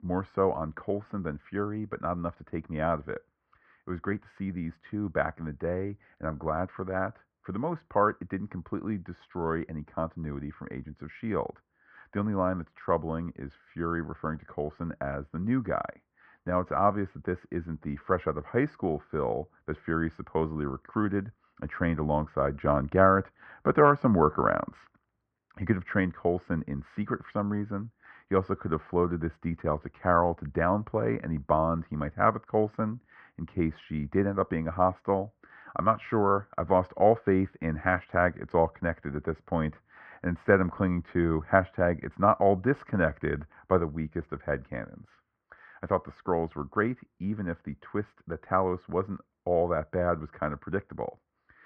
more so on Colson than Fury, but not enough to take me out of it. It was great to see these two back in the day, and I'm glad for that. For the most part, it didn't completely destroy any continuity from Agents of S.H.I.E.L.D. The only line that's troubling is Fury referring to Colson as the new guy. Now, it's obvious that this isn't the fresh out of high school Phil that Fury supposedly recruited and trained alongside John Garrett, but there are some workarounds. He could have trained Coulson in secret for some reason. He also could have floated this detail to Carol to downplay any bond he might have with Coulson in case she did end up being a hostile. I'm not sure. I've lost all faith in hashtag it's all connected at this point, and instead I'm clinging to hashtag it's not all disconnected by the weakest of head cannons. I thought the scrolls were great, even if the twist that Talos wasn't all that bad was kind of predictable.